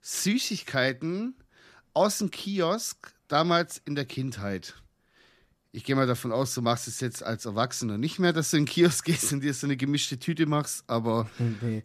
Süßigkeiten aus dem Kiosk damals in der Kindheit. Ich gehe mal davon aus, du machst es jetzt als Erwachsener nicht mehr, dass du in den Kiosk gehst und dir so eine gemischte Tüte machst, aber hey,